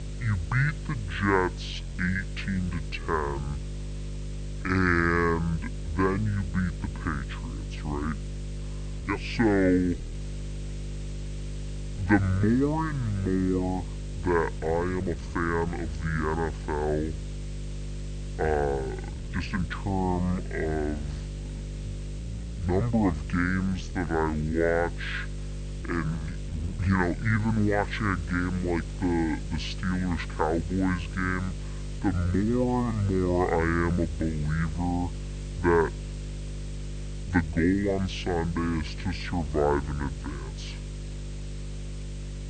you beat the Jets eighteen to ten, and then you beat the Patriots, right? Yep. So the more and more that I am a fan of the NFL. Uh, just in term of number of games that I watch and, mm-hmm. you know, even watching a game like the, the Steelers-Cowboys game, the more and more I am a believer that the goal on Sunday is to survive in advance.